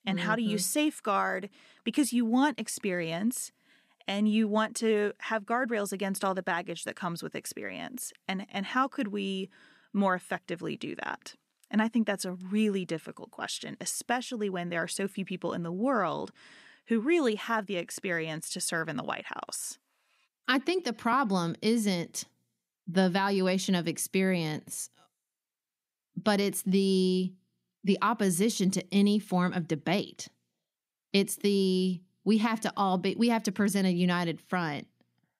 how do you safeguard, because you want experience. And you want to have guardrails against all the baggage that comes with experience. And, and how could we more effectively do that? And I think that's a really difficult question, especially when there are so few people in the world who really have the experience to serve in the White House. I think the problem isn't the valuation of experience, but it's the the opposition to any form of debate. It's the we have to all be we have to present a united front